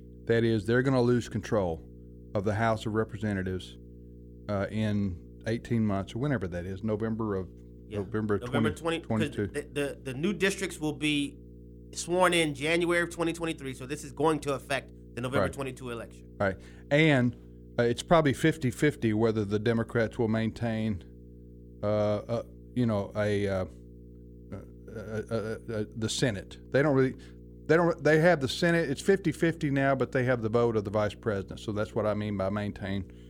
That is, they're going to lose control of the House of Representatives uh, in eighteen months, or whenever that is, November of, yeah. November, of November twenty twenty two. The, the the new districts will be sworn in January of 2023 so this is going to affect the November right. 22 election right and uh, it's probably 50-50 whether the democrats will maintain uh, uh you know a uh, uh, uh, uh, uh, uh, uh, the senate they don't really they don't they have the senate it's 50-50 now but they have the vote of the vice president so that's what i mean by maintain